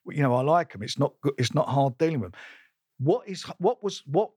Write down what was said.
You know, I like him. It's not good. it's not hard dealing with them. What is what was what